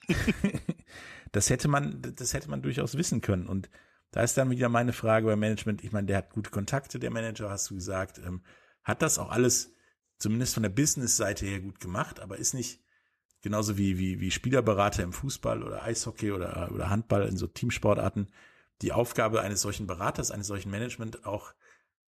das hätte man, das hätte man durchaus wissen können. Und da ist dann wieder meine Frage beim Management. Ich meine, der hat gute Kontakte. Der Manager, hast du gesagt, ähm, hat das auch alles zumindest von der Business-Seite her gut gemacht, aber ist nicht genauso wie, wie, wie Spielerberater im Fußball oder Eishockey oder, oder Handball in so Teamsportarten. Die Aufgabe eines solchen Beraters, eines solchen Management auch,